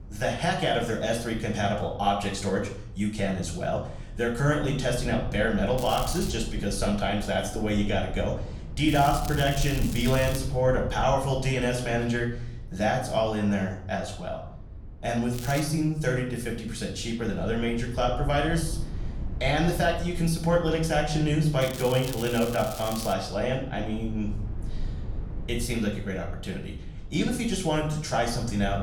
the heck out of their S3 compatible object storage. You can as well. They're currently testing out bare metal boxes just because sometimes that's the way you got to go. DDoS protection, VLAN support, a powerful DNS manager. That's all in there as well. And with pricing 30 to 50% cheaper than other major cloud providers, and the fact that you can support Linux Action News by going to linode.com/slash land, I mean, it seems like a great opportunity. Even if you just wanted to try something out,